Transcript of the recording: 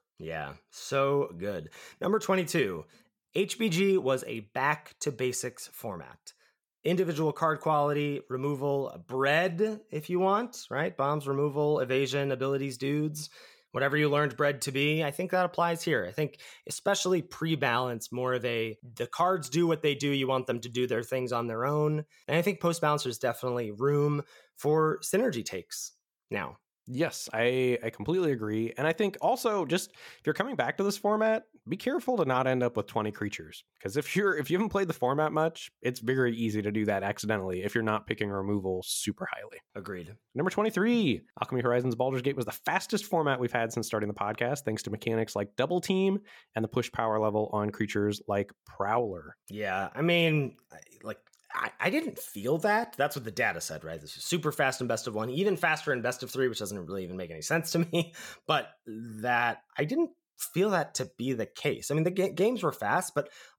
Yeah, so good. Number twenty two, HBG was a back to basics format. Individual card quality, removal, bread, if you want, right? Bombs, removal, evasion, abilities, dudes, whatever you learned bread to be. I think that applies here. I think especially pre-balance, more of a, the cards do what they do. You want them to do their things on their own. And I think post-balance, there's definitely room for synergy takes now. Yes, I I completely agree. And I think also just if you're coming back to this format, be careful to not end up with 20 creatures because if you're if you haven't played the format much, it's very easy to do that accidentally if you're not picking removal super highly. Agreed. Number 23. Alchemy Horizons Baldur's Gate was the fastest format we've had since starting the podcast thanks to mechanics like double team and the push power level on creatures like Prowler. Yeah. I mean, like i didn't feel that that's what the data said right this is super fast and best of one even faster and best of three which doesn't really even make any sense to me but that i didn't feel that to be the case i mean the g- games were fast but